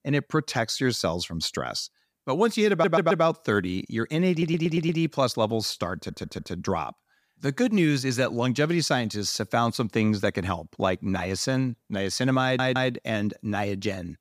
and it protects your cells from stress but once you hit about 30 your nad plus levels start to drop the good news is that longevity scientists have found some things that can help like niacin niacinamide and niagen